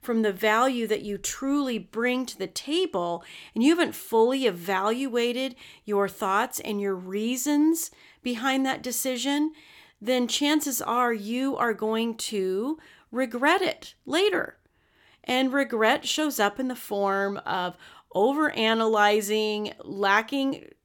from the value that you truly bring to the table, and you haven't fully evaluated your thoughts and your reasons behind that decision. Then chances are you are going to regret it later. And regret shows up in the form of overanalyzing, lacking